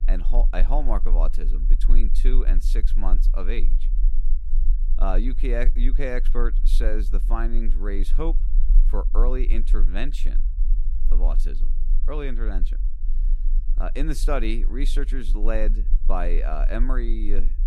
and ha- a hallmark of autism between two and six months of age uh, UK UK expert says the findings raise hope for early intervention of autism early intervention uh, in the study, researchers led by uh, Emory uh,